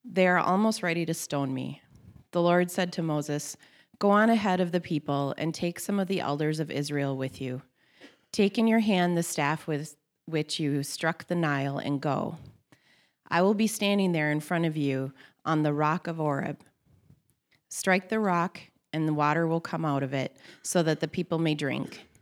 They are almost ready to stone me. The Lord said to Moses, Go on ahead of the people and take some of the elders of Israel with you. Take in your hand the staff with which you struck the Nile and go. I will be standing there in front of you on the rock of Oreb. Strike the rock, and the water will come out of it, so that the people may drink.